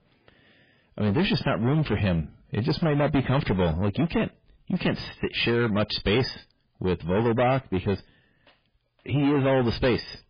i mean there's just not room for him it just might not be comfortable like you can't you can't st- share much space with vogelbach because he is all the space